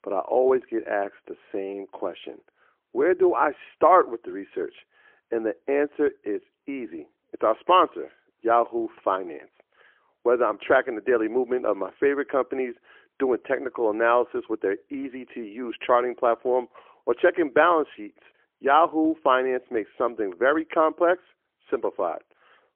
But I always get asked the same question Where do I start with the research? And the answer is easy. It's our sponsor, Yahoo Finance. Whether I'm tracking the daily movement of my favorite companies, doing technical analysis with their easy to use charting platform, or checking balance sheets, Yahoo Finance makes something very complex, simplified.